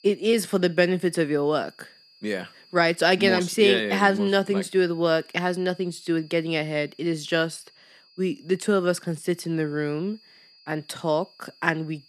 it is for the benefit of your work Yeah. right so again Most, i'm saying yeah, yeah, it has yeah, nothing like- to do with work it has nothing to do with getting ahead it is just we the two of us can sit in the room and talk, and we